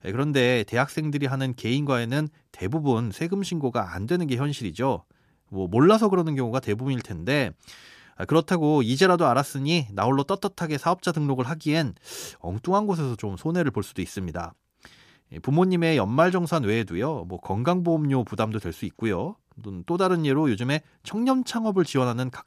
그런데 대학생들이 하는 개인과에는 대부분 세금 신고가 안 되는 게 현실이죠. 뭐, 몰라서 그러는 경우가 대부분일 텐데, 그렇다고 이제라도 알았으니 나 홀로 떳떳하게 사업자 등록을 하기엔 엉뚱한 곳에서 좀 손해를 볼 수도 있습니다. 부모님의 연말정산 외에도요, 뭐 건강보험료 부담도 될수 있고요. 또는 또 다른 예로 요즘에 청년창업을 지원하는